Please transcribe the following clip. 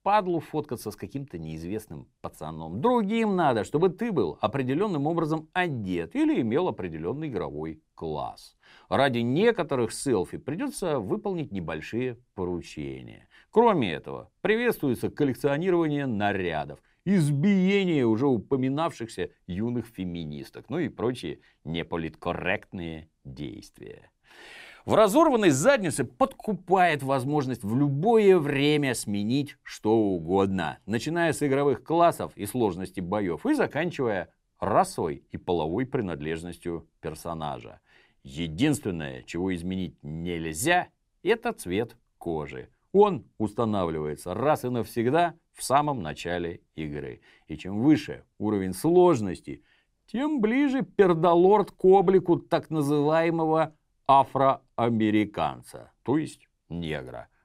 падлу фоткаться с каким-то неизвестным пацаном. Другим надо, чтобы ты был определенным образом одет или имел определенный игровой класс. Ради некоторых селфи придется выполнить небольшие поручения. Кроме этого, приветствуется коллекционирование нарядов, избиение уже упоминавшихся юных феминисток, ну и прочие неполиткорректные действия в разорванной заднице подкупает возможность в любое время сменить что угодно, начиная с игровых классов и сложности боев и заканчивая расой и половой принадлежностью персонажа. Единственное, чего изменить нельзя, это цвет кожи. Он устанавливается раз и навсегда в самом начале игры. И чем выше уровень сложности, тем ближе пердолорд к облику так называемого афро американца, то есть негра.